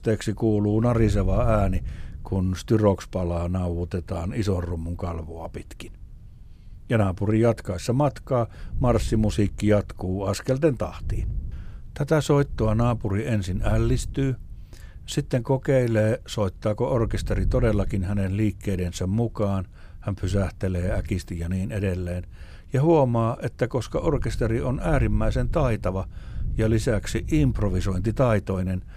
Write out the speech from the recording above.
kuuluu nariseva ääni, kun styrokspalaa nauvutetaan ison rummun kalvoa pitkin. Ja naapuri jatkaessa matkaa, marssimusiikki jatkuu askelten tahtiin. Tätä soittoa naapuri ensin ällistyy, sitten kokeilee, soittaako orkesteri todellakin hänen liikkeidensä mukaan, hän pysähtelee äkisti ja niin edelleen ja huomaa, että koska orkesteri on äärimmäisen taitava ja lisäksi improvisointitaitoinen,